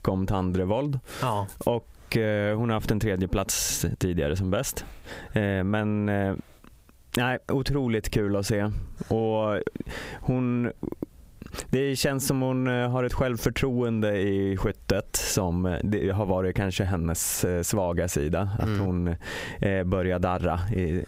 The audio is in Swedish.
Tandrevold uh. Och uh, hon har haft en tredje plats tidigare som bäst uh, Men uh, Nej, otroligt kul att se, och hon... Det känns som hon har ett självförtroende i skyttet som det har varit kanske hennes svaga sida, att mm. hon eh, börjar darra i